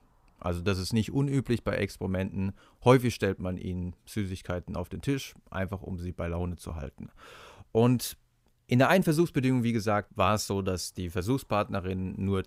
Also das ist nicht unüblich bei Experimenten. Häufig stellt man ihnen Süßigkeiten auf den Tisch, einfach um sie bei Laune zu halten. Und in der einen Versuchsbedingung, wie gesagt, war es so, dass die Versuchspartnerinnen nur